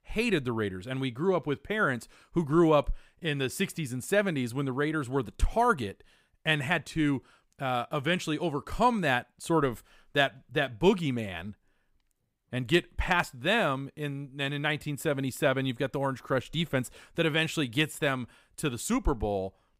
hated the raiders and we grew up with parents who grew up in the 60s and 70s when the raiders were the target and had to uh, eventually overcome that sort of that that boogeyman and get past them in and in 1977 you've got the orange crush defense that eventually gets them to the super bowl